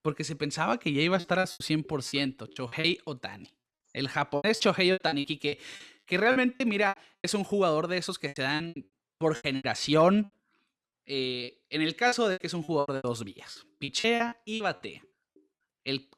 porque se pensaba que ya iba a estar a su 100% Chohei Otani, el japonés Chohei Otani, que, que realmente, mira, es un jugador de esos que se dan por generación, eh, en el caso de que es un jugador de dos vías, pichea y batea. El